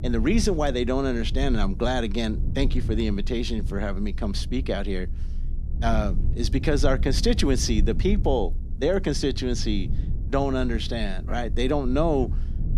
and the reason why they don't understand and i'm glad again thank you for the invitation for having me come speak out here uh, is because our constituency the people their constituency don't understand right they don't know